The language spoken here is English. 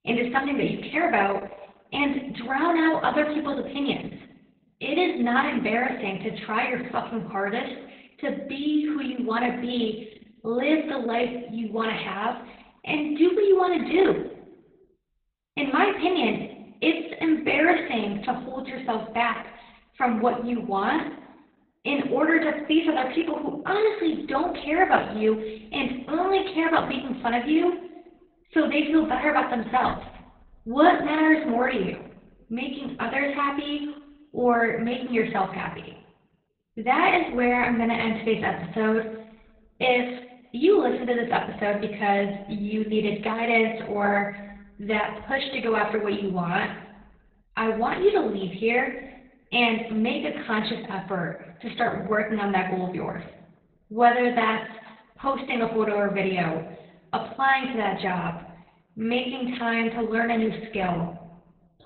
into something that you care about and drown out other people's opinions. It is not embarrassing to try your fucking hardest to be who you wanna be, live the life you wanna have, and do what you wanna do. In my opinion, it's embarrassing to hold yourself back from what you want in order to please other people who honestly don't care about you and only care about making fun of you so they feel better about themselves. What matters more to you? Making others happy? or making yourself happy. That is where I'm going to end today's episode. If you listened to this episode because you needed guidance or that push to go after what you want, I want you to leave here and make a conscious effort to start working on that goal of yours. Whether that's posting a photo or video, applying to that job, making time to learn a new skill,